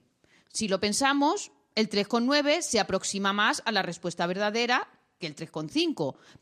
Si lo pensamos, el 3,9 se aproxima más a la respuesta verdadera que el